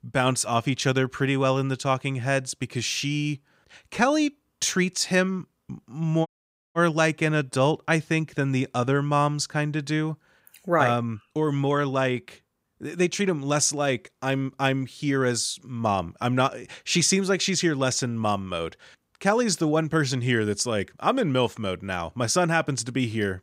bounce off each other pretty well in the talking heads because she, Kelly treats him more like an adult, I think, than the other moms kind of do. Right, um, or more like they treat him less like I'm. I'm here as mom. I'm not. She seems like she's here less in mom mode. Kelly's the one person here that's like I'm in milf mode now. My son happens to be here,